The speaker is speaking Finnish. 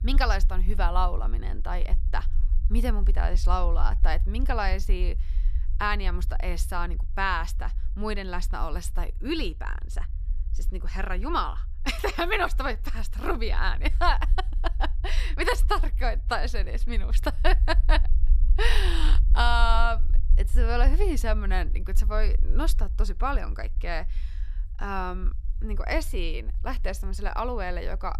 minkälaista on hyvä laulaminen, tai että miten mun pitäisi laulaa, tai että minkälaisia ääniä musta ei saa niin päästä muiden läsnä ollessa tai ylipäänsä. Siis niin kuin Herra Jumala, että minusta voi päästä ruvia ääniä. Mitä se tarkoittaisi edes minusta? Että se voi olla hyvin semmoinen, että se voi nostaa tosi paljon kaikkea äm, niin kuin esiin, lähteä sellaiselle alueelle, joka